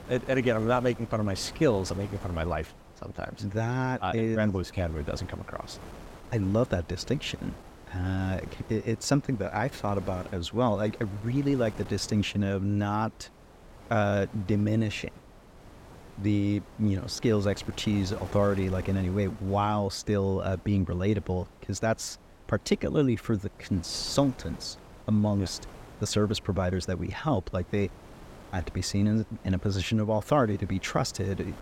and again, I'm not making fun of my skills. I'm making fun of my life sometimes. That uh, is... Brand Voice Academy doesn't come across. I love that distinction. Uh, it, it's something that I've thought about as well. I, I really like the distinction of not, uh, diminishing the, you know, skills, expertise, authority, like in any way, while still uh, being relatable, because that's particularly for the consultants amongst yeah. the service providers that we help, like they have to be seen in, in a position of authority to be trusted